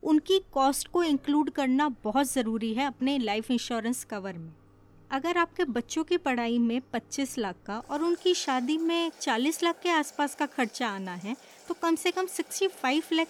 उनकी कॉस्ट को इंक्लूड करना बहुत ज़रूरी है अपने लाइफ इंश्योरेंस कवर में अगर आपके बच्चों की पढ़ाई में 25 लाख का और उनकी शादी में 40 लाख के आसपास का खर्चा आना है तो कम से कम 65 फाइव